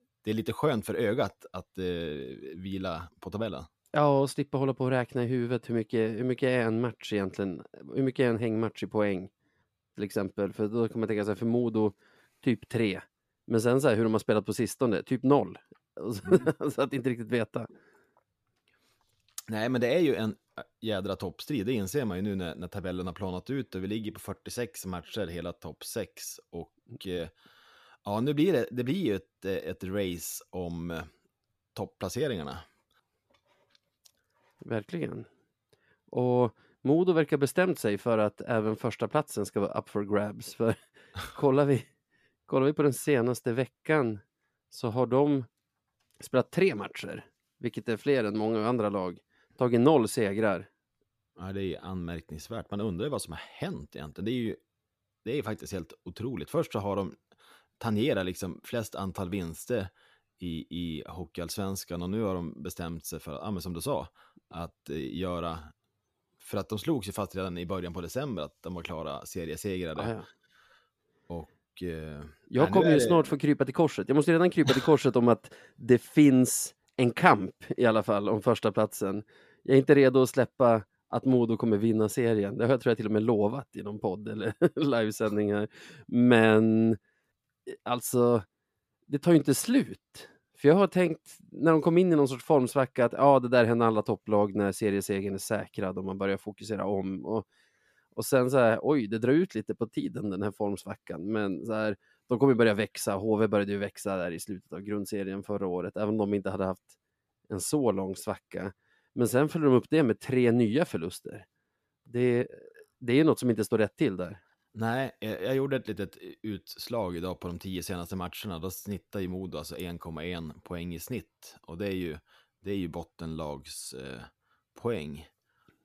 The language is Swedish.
det är lite skönt för ögat att eh, vila på tabellen. Ja, och slippa hålla på och räkna i huvudet hur mycket, hur mycket är en match egentligen Hur mycket är en hängmatch i poäng? Till exempel, för då kommer man tänka sig för Modo, typ tre. Men sen så här, hur de har spelat på sistone, typ noll. Mm. så att inte riktigt veta. Nej, men det är ju en jädra toppstrid, det inser man ju nu när, när tabellen har planat ut och vi ligger på 46 matcher hela topp 6 och mm. eh, ja nu blir det, det blir ju ett, ett race om eh, topplaceringarna verkligen och Modo verkar bestämt sig för att även första platsen ska vara up for grabs för kollar vi kollar vi på den senaste veckan så har de spelat tre matcher vilket är fler än många andra lag tagit noll segrar. Ja, det är ju anmärkningsvärt. Man undrar ju vad som har hänt egentligen. Det är ju, det är ju faktiskt helt otroligt. Först så har de tangerat liksom flest antal vinster i, i hockeyallsvenskan och nu har de bestämt sig för, att, ah, men som du sa, att eh, göra för att de slog ju fast redan i början på december att de var klara segrare. Eh, Jag kommer ju det... snart få krypa till korset. Jag måste redan krypa till korset om att det finns en kamp i alla fall om första platsen. Jag är inte redo att släppa att Modo kommer vinna serien. Det har jag, tror jag till och med lovat i någon podd eller livesändningar. Men alltså, det tar ju inte slut. För jag har tänkt, när de kom in i någon sorts formsvacka, att ja, ah, det där händer alla topplag när seriesegern är säkrad och man börjar fokusera om. Och, och sen så här, oj, det drar ut lite på tiden, den här formsvackan. Men så här, de kommer börja växa. HV började ju växa där i slutet av grundserien förra året, även om de inte hade haft en så lång svacka. Men sen följer de upp det med tre nya förluster. Det, det är något som inte står rätt till där. Nej, jag gjorde ett litet utslag idag på de tio senaste matcherna. Då snittar ju Modo alltså 1,1 poäng i snitt. Och det är ju, ju bottenlagspoäng.